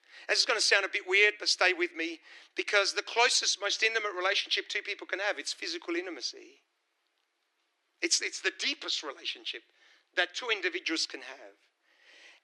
this is going to sound a bit weird but stay with me because the closest most intimate relationship two people can have it's physical intimacy. It's it's the deepest relationship that two individuals can have.